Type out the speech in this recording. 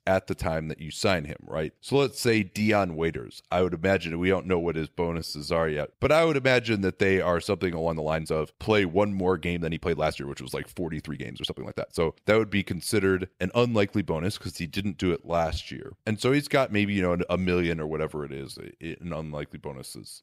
at the time that you sign him, right? So let's say Dion Waiters, I would imagine we don't know what his bonuses are yet, but I would imagine that they are something along the lines of play one more game than he played last year, which was like 43 games or something like that. So that would be considered an unlikely bonus because he didn't do it last year. And so it's got maybe you know a million or whatever it is in unlikely bonuses